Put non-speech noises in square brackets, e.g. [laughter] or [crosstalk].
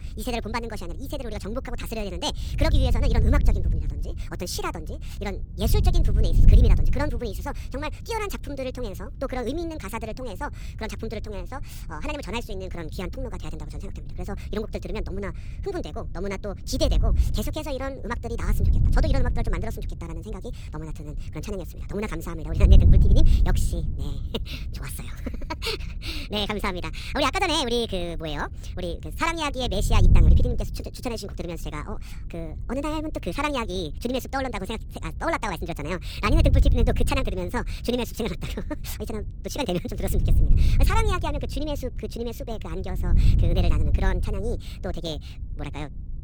이 세대를 본받는 것이 아니라 이 세대를 우리가 정복하고 다스려야 되는데 그러기 위해서는 이런 음악적인 부분이라든지 어떤 시라든지 이런 예술적인 부분에 있어서 그림이라든지 그런 부분에 있어서 정말 뛰어난 작품들을 통해서 또 그런 의미 있는 가사들을 통해서 그런 작품들을 통해서 어, 하나님을 전할 수 있는 그런 귀한 통로가 돼야 된다고 저는 생각됩니다. 그래서 이런 곡들 들으면 너무나 흥분되고 너무나 또 기대되고 계속해서 이런 음악들이 나왔으면 좋겠다. 저도 이런 음악들을 좀 만들었으면 좋겠다라는 생각이 너무나 드는 그런 찬양이었습니다. 너무나 감사합니다. 우리는 내등불 TV님 역시 네 [laughs] 좋았습니다. [laughs] 네, 감사합니다. 우리 아까 전에 우리 그 뭐예요? 우리 그 사랑 이야기의 메시아 이 땅에 우리 피디님께서 추천해 주신 곡 들으면서 제가 어그 어느 날 문득 그 사랑 이야기 주님의 숲 떠올른다고 생각 아 떠올랐다고 말씀드렸잖아요. 라닌의 등불 t v 에도그 찬양 들으면서 주님의 숲 생각났다고 [laughs] 이 찬양 또 시간이 되면 좀 들었으면 좋겠습니다. 사랑 이야기하면, 그 주님의 숲, 그 주님의 숲에 그 안겨서 그 은혜를 나누는 그런 찬양이 또 되게 뭐랄까요?